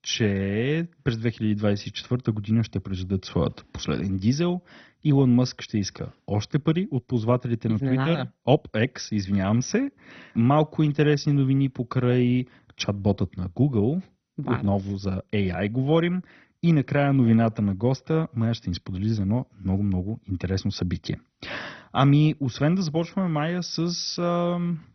че през 2024 година ще произведат своят последен дизел. Илон Мъск ще иска още пари от ползвателите изненада. на Twitter. OPX, извинявам се. Малко интересни новини покрай чатботът на Google. But. Отново за AI говорим. И накрая новината на госта, Майя ще ни сподели за едно много-много интересно събитие. Ами, освен да започваме Майя с а,